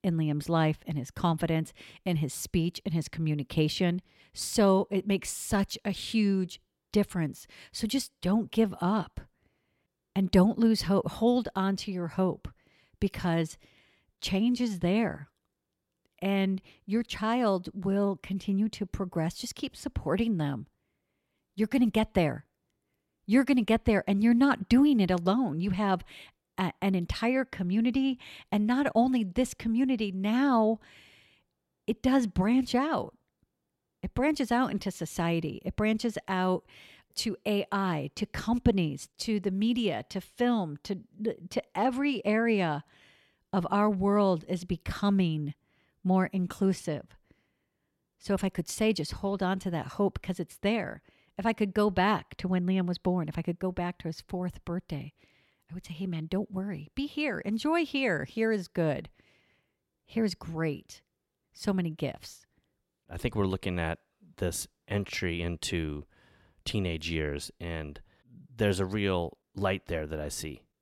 In Liam's life and his confidence, in his speech and his communication. So it makes such a huge difference. So just don't give up and don't lose hope. Hold on to your hope because change is there and your child will continue to progress. Just keep supporting them. You're going to get there. You're going to get there and you're not doing it alone. You have. An entire community, and not only this community now, it does branch out. It branches out into society. It branches out to AI, to companies, to the media, to film, to to every area of our world is becoming more inclusive. So if I could say, just hold on to that hope because it's there, if I could go back to when Liam was born, if I could go back to his fourth birthday. I would say, hey, man, don't worry. Be here. Enjoy here. Here is good. Here is great. So many gifts. I think we're looking at this entry into teenage years and there's a real light there that I see.